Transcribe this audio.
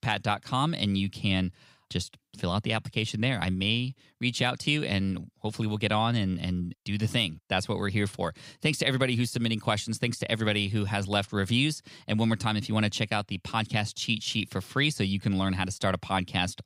and you can. Just fill out the application there. I may reach out to you and hopefully we'll get on and, and do the thing. That's what we're here for. Thanks to everybody who's submitting questions. Thanks to everybody who has left reviews. And one more time, if you want to check out the podcast cheat sheet for free so you can learn how to start a podcast